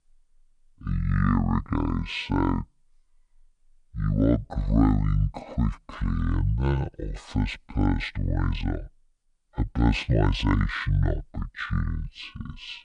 a year ago, so you are growing quickly and that offers personalization opportunities,